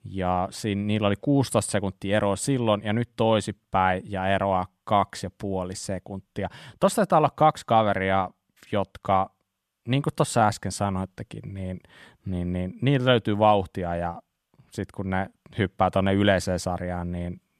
ja siinä, niillä oli 16 sekuntia eroa silloin ja nyt toisipäin ja eroa 2,5 sekuntia. Tuossa taitaa olla kaksi kaveria, jotka niin kuin tuossa äsken sanoittekin, niin niillä niin, niin, niin löytyy vauhtia ja sitten kun ne hyppää tuonne yleiseen sarjaan, niin,